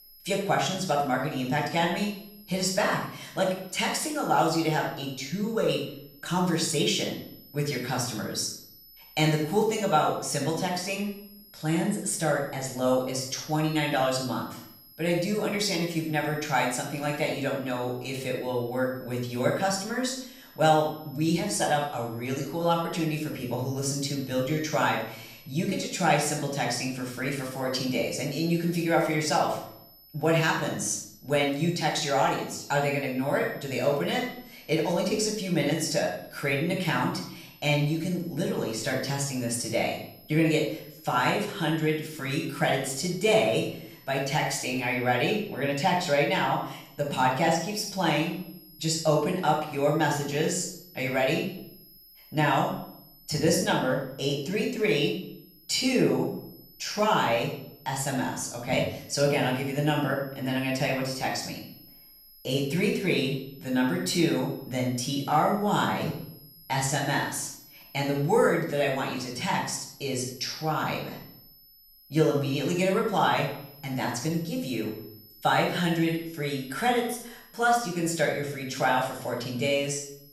if you have questions about the Marketing Impact Academy, hit us back. Like texting allows you to have a two way conversation with your customers. And the cool thing about simple texting, plans start as low as $29 a month. But I do understand if you've never tried something like that, you don't know if it will work with your customers. Well, we have set up a really cool opportunity for people who listen to Build Your Tribe. You get to try simple texting for free for 14 days, and, and you can figure out for yourself what happens. When you text your audience, are they going to ignore it? Do they open it? It only takes a few minutes to create an account, and you can literally start testing this today. You're going to get 500 free credits today by texting. Are you ready? We're going to text right now. The podcast keeps playing. Just open up your messages. Are you ready? Now, to this number, 833 2TRY. SMS. Okay. So again, I'll give you the number and then I'm going to tell you what to text me. 833, the number two, then T R Y SMS. And the word that I want you to text is tribe. You'll immediately get a reply and that's going to give you 500 free credits. Plus, you can start your free trial for 14 days.